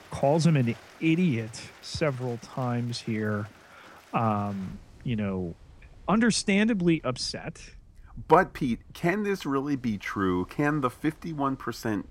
Calls him an idiot several times here. Um, you know, understandably upset. But Pete, can this really be true? Can the fifty-one percent